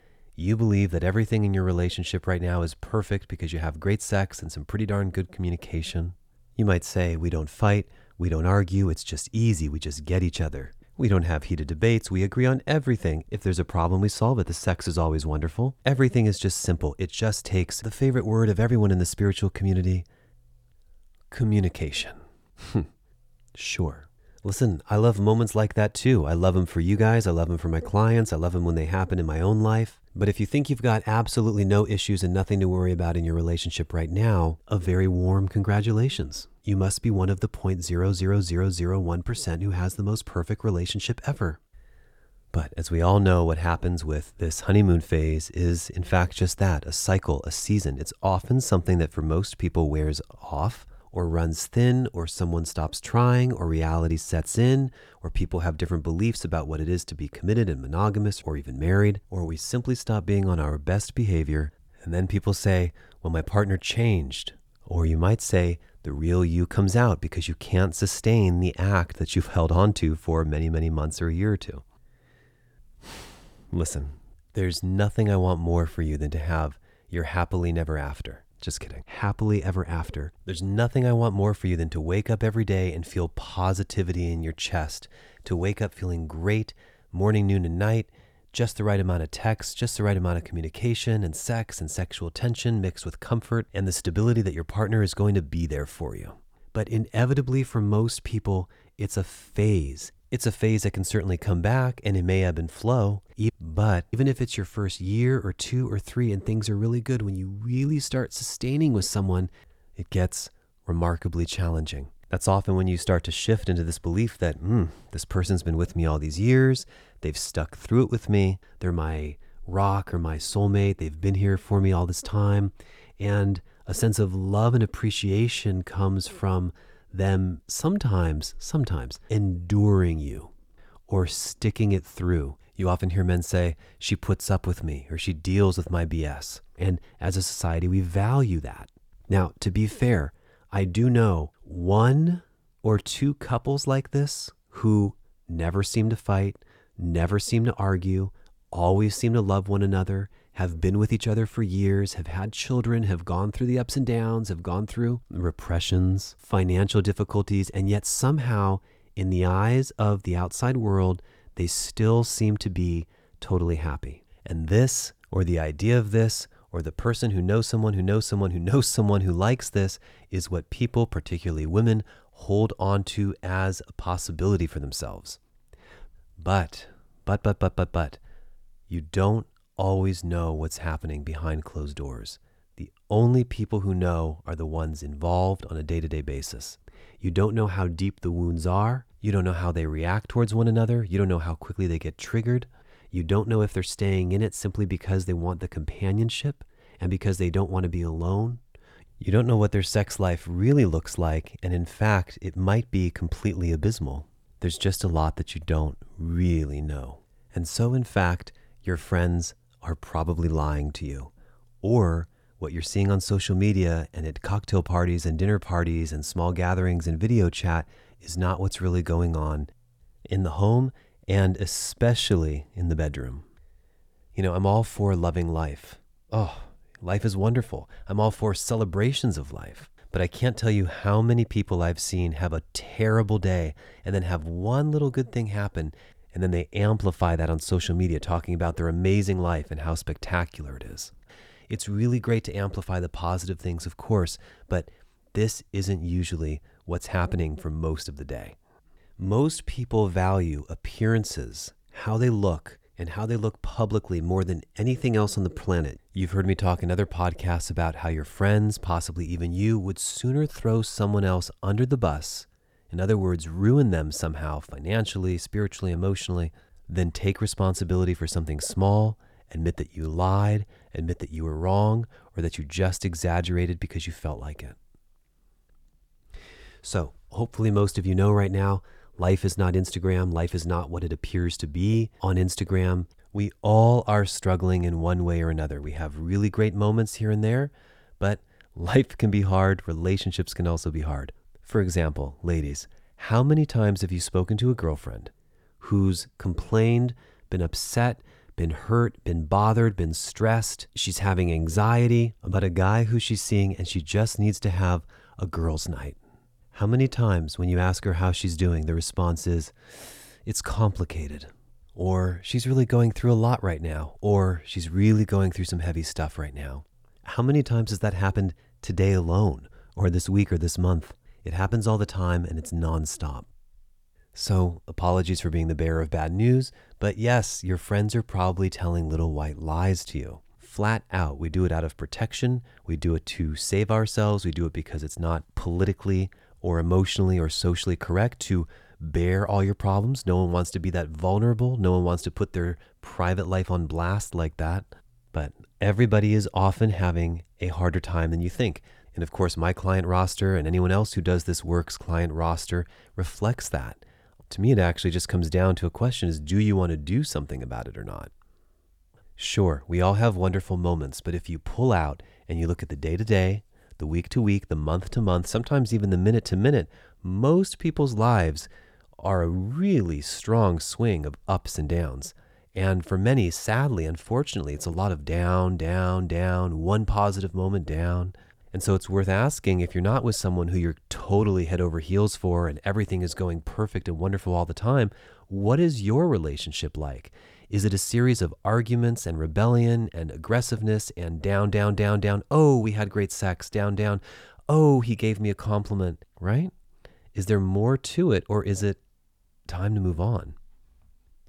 You believe that everything in your relationship right now is perfect because you have great sex and some pretty darn good communication. You might say, We don't fight. We don't argue. It's just easy. We just get each other. We don't have heated debates. We agree on everything. If there's a problem, we solve it. The sex is always wonderful. Everything is just simple. It just takes the favorite word of everyone in the spiritual community communication. sure. Listen, I love moments like that too. I love them for you guys. I love them for my clients. I love them when they happen in my own life. But if you think you've got absolutely no issues and nothing to worry about in your relationship right now, a very warm congratulations. You must be one of the 0.00001% who has the most perfect relationship ever. But as we all know, what happens with this honeymoon phase is, in fact, just that a cycle, a season. It's often something that for most people wears off. Or runs thin, or someone stops trying, or reality sets in, or people have different beliefs about what it is to be committed and monogamous, or even married, or we simply stop being on our best behavior. And then people say, Well, my partner changed. Or you might say, The real you comes out because you can't sustain the act that you've held on to for many, many months or a year or two. Listen, there's nothing I want more for you than to have your happily never after just kidding happily ever after there's nothing i want more for you than to wake up every day and feel positivity in your chest to wake up feeling great morning noon and night just the right amount of text just the right amount of communication and sex and sexual tension mixed with comfort and the stability that your partner is going to be there for you but inevitably for most people it's a phase it's a phase that can certainly come back and it may ebb and flow. But even if it's your first year or two or three and things are really good, when you really start sustaining with someone, it gets remarkably challenging. That's often when you start to shift into this belief that mm, this person's been with me all these years. They've stuck through it with me. They're my rock or my soulmate. They've been here for me all this time. And a sense of love and appreciation comes from. Them sometimes, sometimes enduring you or sticking it through. You often hear men say, She puts up with me or she deals with my BS. And as a society, we value that. Now, to be fair, I do know one or two couples like this who never seem to fight, never seem to argue, always seem to love one another. Have been with each other for years, have had children, have gone through the ups and downs, have gone through repressions, financial difficulties, and yet somehow, in the eyes of the outside world, they still seem to be totally happy. And this, or the idea of this, or the person who knows someone who knows someone who knows someone who likes this, is what people, particularly women, hold on to as a possibility for themselves. But, but, but, but, but, but, you don't. Always know what's happening behind closed doors. The only people who know are the ones involved on a day to day basis. You don't know how deep the wounds are. You don't know how they react towards one another. You don't know how quickly they get triggered. You don't know if they're staying in it simply because they want the companionship and because they don't want to be alone. You don't know what their sex life really looks like, and in fact, it might be completely abysmal. There's just a lot that you don't really know. And so, in fact, your friends. Are probably lying to you. Or what you're seeing on social media and at cocktail parties and dinner parties and small gatherings and video chat is not what's really going on in the home and especially in the bedroom. You know, I'm all for loving life. Oh, life is wonderful. I'm all for celebrations of life. But I can't tell you how many people I've seen have a terrible day and then have one little good thing happen. And then they amplify that on social media, talking about their amazing life and how spectacular it is. It's really great to amplify the positive things, of course, but this isn't usually what's happening for most of the day. Most people value appearances, how they look, and how they look publicly more than anything else on the planet. You've heard me talk in other podcasts about how your friends, possibly even you, would sooner throw someone else under the bus. In other words, ruin them somehow financially, spiritually, emotionally, then take responsibility for something small. Admit that you lied, admit that you were wrong, or that you just exaggerated because you felt like it. So, hopefully, most of you know right now life is not Instagram. Life is not what it appears to be on Instagram. We all are struggling in one way or another. We have really great moments here and there, but life can be hard. Relationships can also be hard. For example, ladies, how many times have you spoken to a girlfriend who's complained, been upset, been hurt, been bothered, been stressed? She's having anxiety about a guy who she's seeing and she just needs to have a girl's night. How many times when you ask her how she's doing, the response is, it's complicated, or she's really going through a lot right now, or she's really going through some heavy stuff right now. How many times has that happened today alone, or this week or this month? It happens all the time and it's nonstop. So, apologies for being the bearer of bad news, but yes, your friends are probably telling little white lies to you. Flat out, we do it out of protection. We do it to save ourselves. We do it because it's not politically or emotionally or socially correct to bear all your problems. No one wants to be that vulnerable. No one wants to put their private life on blast like that. But everybody is often having a harder time than you think. And of course, my client roster and anyone else who does this works client roster reflects that. To me, it actually just comes down to a question is do you want to do something about it or not? Sure, we all have wonderful moments, but if you pull out and you look at the day to day, the week to week, the month to month, sometimes even the minute to minute, most people's lives are a really strong swing of ups and downs. And for many, sadly, unfortunately, it's a lot of down, down, down, one positive moment down. And so it's worth asking if you're not with someone who you're totally head over heels for and everything is going perfect and wonderful all the time, what is your relationship like? Is it a series of arguments and rebellion and aggressiveness and down, down, down, down? Oh, we had great sex. Down, down. Oh, he gave me a compliment, right? Is there more to it or is it time to move on?